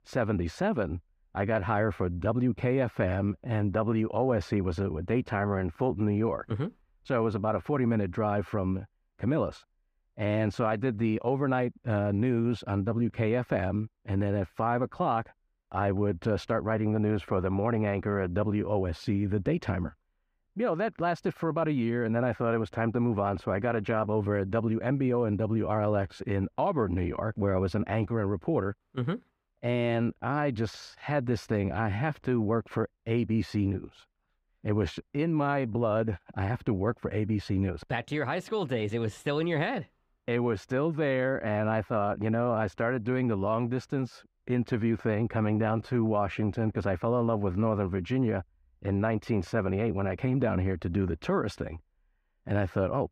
77, I got hired for WKFM and WOSC was a, a daytimer in Fulton, New York. Mm-hmm. So it was about a 40 minute drive from Camillus. And so I did the overnight uh, news on WKFM. And then at five o'clock, I would uh, start writing the news for the morning anchor at WOSC, the daytimer. You know, that lasted for about a year, and then I thought it was time to move on. So I got a job over at WMBO and WRLX in Auburn, New York, where I was an anchor and reporter. Mm-hmm. And I just had this thing I have to work for ABC News. It was in my blood. I have to work for ABC News. Back to your high school days. It was still in your head. It was still there. And I thought, you know, I started doing the long distance interview thing coming down to Washington because I fell in love with Northern Virginia. In 1978, when I came down here to do the tourist thing. And I thought, oh